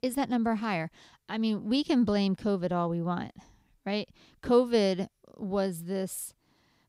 Is that number higher? I mean, we can blame COVID all we want. Right? COVID was this